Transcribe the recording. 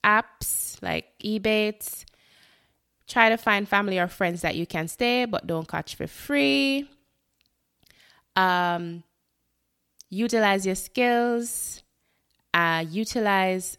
apps like Ebates. Try to find family or friends that you can stay, but don't catch for free. Um, utilize your skills. Uh, utilize